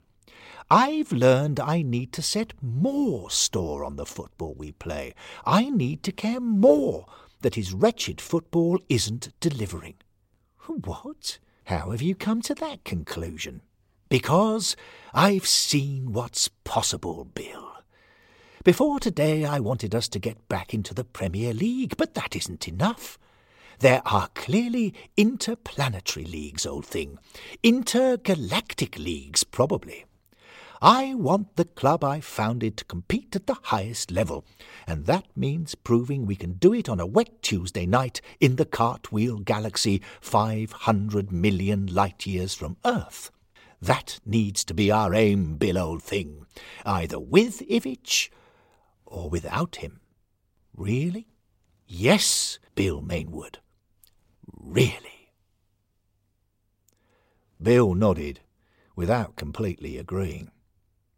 I've learned I need to set more store on the football we play. I need to care more that his wretched football isn't delivering. What? How have you come to that conclusion? Because I've seen what's possible, Bill. Before today I wanted us to get back into the Premier League, but that isn't enough. There are clearly interplanetary leagues, old thing. Intergalactic leagues, probably. I want the club I founded to compete at the highest level, and that means proving we can do it on a wet Tuesday night in the cartwheel galaxy, 500 million light-years from Earth. That needs to be our aim, Bill, old thing. Either with Ivich or without him. Really? Yes, Bill Mainwood. Really? Bill nodded, without completely agreeing.